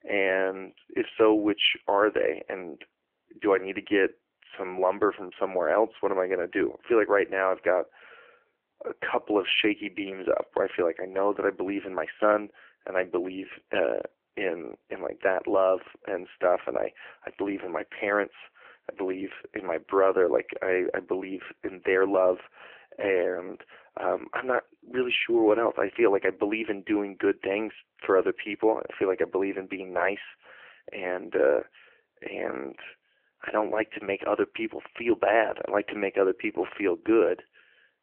and if so which are they and do i need to get some lumber from somewhere else what am i going to do i feel like right now i've got a couple of shaky beams up where i feel like i know that i believe in my son and i believe uh, in in like that love and stuff and i i believe in my parents i believe in my brother like i i believe in their love and, um, I'm not really sure what else I feel like I believe in doing good things for other people. I feel like I believe in being nice and, uh, and I don't like to make other people feel bad. I like to make other people feel good.